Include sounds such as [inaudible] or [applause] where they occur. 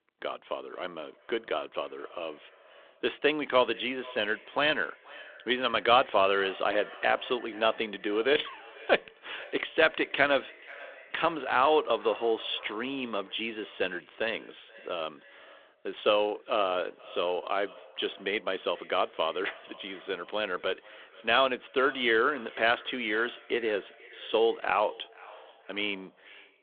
Godfather. I'm a good godfather of this thing we call the Jesus centered planner. The reason I'm a godfather is I had absolutely nothing to do with it, [laughs] except it kind of comes out of the whole stream of Jesus centered things. Um, so, uh, so I've just made myself a godfather of [laughs] the Jesus centered planner, but it's now in its third year in the past two years. It has sold out. I mean,